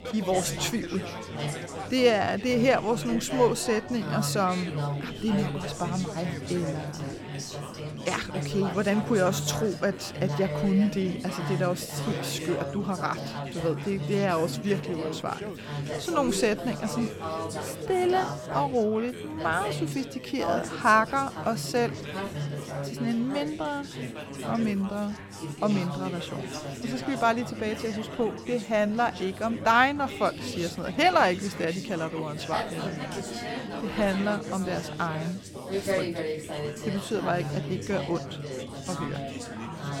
i vores tvivl. Det er, det er her, hvor sådan nogle små sætninger, som, det er nok også bare mig, eller ja, okay, hvordan kunne jeg også tro, at, at, jeg kunne det? Altså, det er da også helt skørt, du har ret, du ved. Det, det, er også virkelig uansvarligt. Så nogle sætninger, som stille og roligt, meget sofistikeret, hakker os selv til sådan en mindre og mindre og mindre version. Og så skal vi bare lige tilbage til at huske på, det handler ikke om dig, når folk siger sådan noget. Heller ikke, hvis det er, at de kalder dig uansvarlig eller lignende. Det handler om deres egen frygt. Det betyder bare ikke, at det gør ondt at høre.